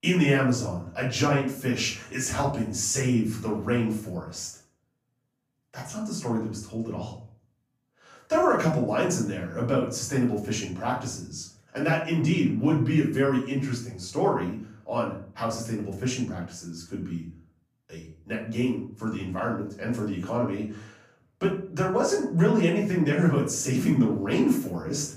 In the Amazon, a giant fish is helping save the rainforest. That's not the story that was told at all. There were a couple lines in there about sustainable fishing practices. And that indeed would be a very interesting story on how sustainable fishing practices could be a net gain for the environment and for the economy. But there wasn't really anything there about saving the rainforest.